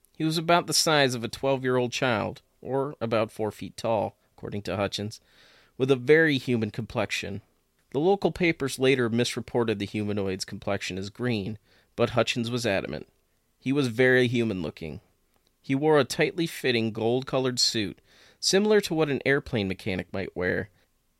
He was about the size of a twelve year old child, or about four feet tall, according to Hutchins, with a very human complexion. The local papers later misreported the humanoid's complexion as green, but Hutchins was adamant. He was very human looking. He wore a tightly fitting gold colored suit, similar to what an aeroplane mechanic might wear.